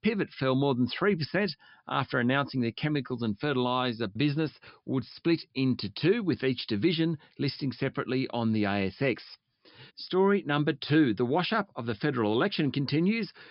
Pivot fell more than 3% after announcing their chemicals and fertilizer business would split into two, with each division listing separately on the ASX story number two the wash-up of the federal election continues